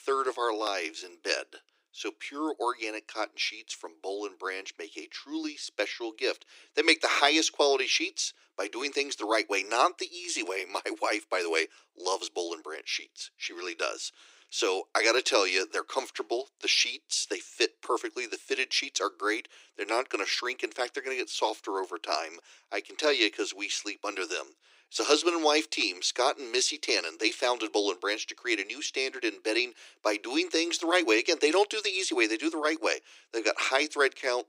third of our lives in bed? So, pure organic cotton sheets from Bowl and Branch make a truly special gift. They make the highest quality sheets by doing things the right way, not the easy way. My wife, by the way, loves Bowl and Branch sheets, she really does. So, I got to tell you, they're comfortable. The sheets, they fit perfectly. The fitted sheets are great. They're not going to shrink. In fact, they're going to get softer over time. I can tell you because we sleep under them. It's so a husband and wife team, Scott and Missy Tannen. They founded Bolin Branch to create a new standard in bedding by doing things the right way. Again, they don't do the easy way; they do the right way. They've got high thread count,